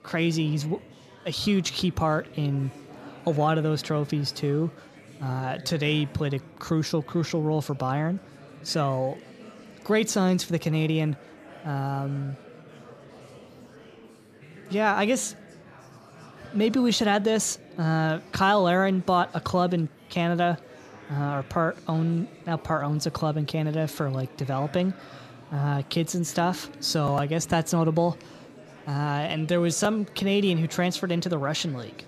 crazy. He's a huge key part in. A lot of those trophies too. Uh, today, he played a crucial, crucial role for Bayern. So, great signs for the Canadian. Um, yeah, I guess maybe we should add this. Uh, Kyle Aaron bought a club in Canada, uh, or part own now part owns a club in Canada for like developing uh, kids and stuff. So, I guess that's notable. Uh, and there was some Canadian who transferred into the Russian league